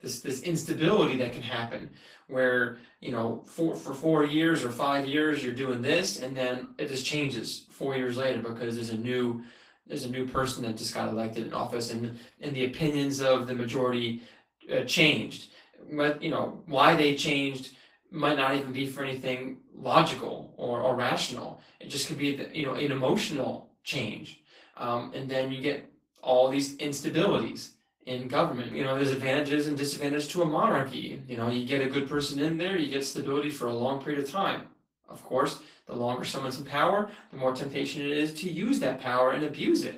this instability that can happen, where you know for, for four years or five years you're doing this, and then it just changes four years later because there's a new there's a new person that just got elected in office, and and the opinions of the majority uh, changed. you know, why they changed might not even be for anything logical or, or rational. It just could be the, you know an emotional change, um, and then you get all these instabilities in government. You know, there's advantages and disadvantages to a monarchy. You know, you get a good person in there, you get stability for a long period of time. Of course, the longer someone's in power, the more temptation it is to use that power and abuse it.